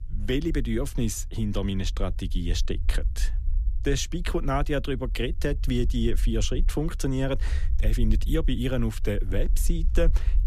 welche Bedürfnisse hinter meinen Strategien stecken. Das und nadia darüber geredet, wie die vier Schritte funktionieren, der findet ihr bei ihnen auf der Webseite.